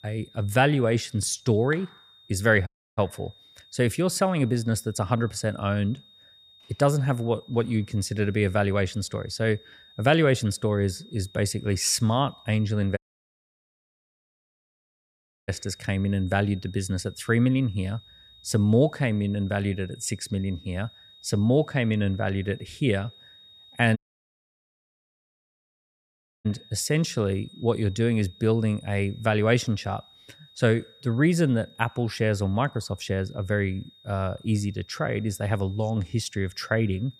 a valuation story is very helpful so if you're selling a business that's hundred percent owned, it doesn't have what, what you consider to be a valuation story so a valuation story is, is basically smart angel investors came in and valued the business at 3 million here some more came in and valued it at 6 million here some more came in and valued it here and essentially what you're doing is building a valuation chart so the reason that apple shares or microsoft shares are very uh, easy to trade is they have a long history of trading